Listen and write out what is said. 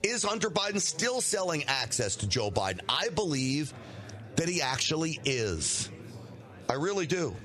Is Hunter Biden still selling access to Joe Biden? I believe that he actually is. I really do.